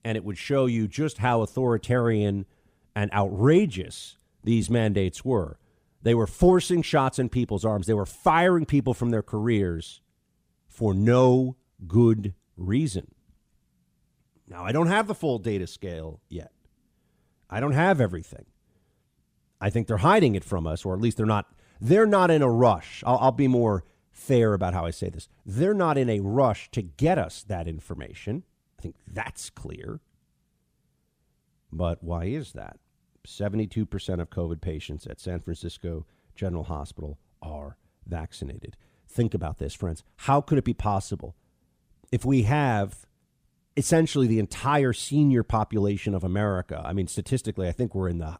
And it would show you just how authoritarian and outrageous these mandates were. They were forcing shots in people's arms, they were firing people from their careers for no good reason now i don't have the full data scale yet i don't have everything i think they're hiding it from us or at least they're not they're not in a rush I'll, I'll be more fair about how i say this they're not in a rush to get us that information i think that's clear but why is that 72% of covid patients at san francisco general hospital are vaccinated think about this friends how could it be possible if we have essentially the entire senior population of america i mean statistically i think we're in the